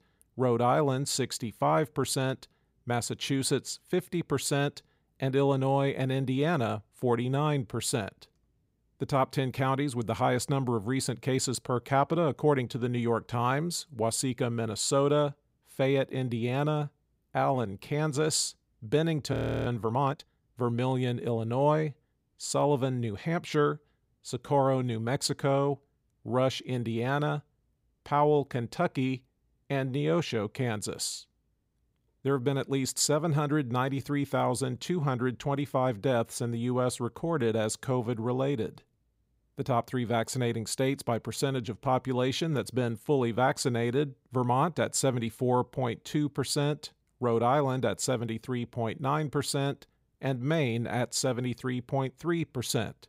Rhode Island 65%, Massachusetts 50%, and Illinois and Indiana 49%. The top 10 counties with the highest number of recent cases per capita, according to the New York Times: Waseca, Minnesota; Fayette, Indiana; Allen, Kansas; Bennington, Vermont; Vermilion, Illinois; Sullivan, New Hampshire; Socorro, New Mexico; Rush, Indiana; Powell, Kentucky; and Neosho, Kansas. There have been at least 793,225 deaths in the US recorded as COVID related. The top 3 vaccinating states by percentage of population that's been fully vaccinated, Vermont at 74.2%, Rhode Island at 73.9%, and Maine at